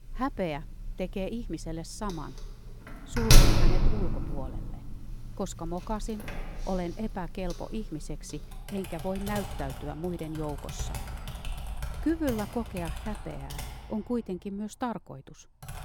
Häpeä tekee ihmiselle saman sulkee hänet ulkopuolelle, koska mokasin, olen epäkelpo ihmiseksi, enkä voi näyttäytyä muiden joukossa. Kyvyllä kokea häpeää on kuitenkin myös tarkoitus.